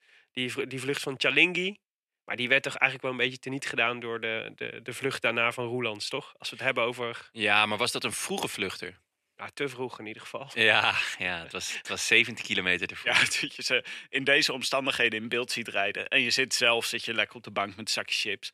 die, vr, die vlucht van Chalingi, maar die werd toch eigenlijk wel een beetje teniet gedaan door de, de, de vlucht daarna van Roelands, toch? Als we het hebben over. Ja, maar was dat een vroege vluchter? ja te vroeg in ieder geval ja ja het was, het was 70 kilometer ervoor ja dat je ze in deze omstandigheden in beeld ziet rijden en je zit zelf zit je lekker op de bank met een zakje chips